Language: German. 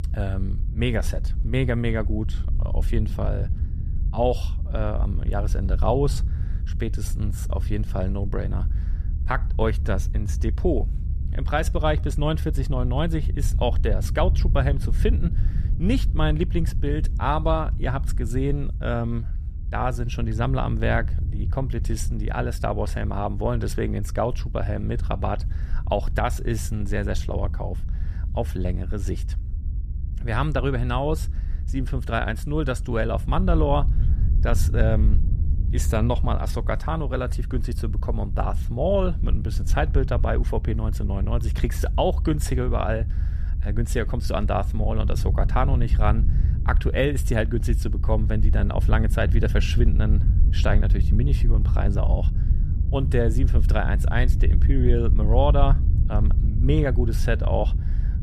Ähm, mega Set, mega, mega gut, auf jeden Fall auch äh, am Jahresende raus, spätestens, auf jeden Fall No-Brainer. Packt euch das ins Depot. Im Preisbereich bis 49,99 ist auch der Scout Trooper Helm zu finden. Nicht mein Lieblingsbild, aber ihr habt es gesehen, ähm, da sind schon die Sammler am Werk, die Komplettisten, die alle Star Wars Helme haben wollen, deswegen den Scout Trooper Helm mit Rabatt. Auch das ist ein sehr, sehr schlauer Kauf auf längere Sicht. Wir haben darüber hinaus 75310, das Duell auf Mandalore, das... Ähm, ist dann nochmal Asoka Tano relativ günstig zu bekommen und Darth Maul mit ein bisschen Zeitbild dabei, UVP 1999, kriegst du auch günstiger überall. Äh, günstiger kommst du an Darth Maul und Asoka nicht ran. Aktuell ist die halt günstig zu bekommen, wenn die dann auf lange Zeit wieder verschwinden, steigen natürlich die Minifigurenpreise auch. Und der 75311, der Imperial Marauder, ähm, mega gutes Set auch